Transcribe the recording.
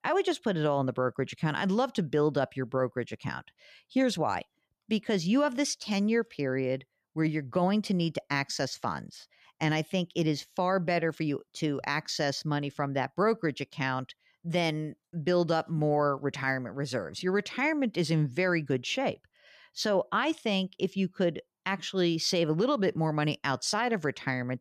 I would just put it all in the brokerage account. I'd love to build up your brokerage account. Here's why. Because you have this 10 year period where you're going to need to access funds. And I think it is far better for you to access money from that brokerage account than build up more retirement reserves. Your retirement is in very good shape. So I think if you could actually save a little bit more money outside of